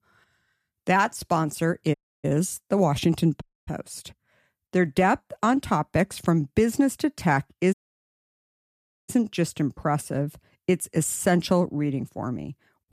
That sponsor is The Washington Post. Their depth on topics from business to tech isn't just impressive, it's essential reading for me.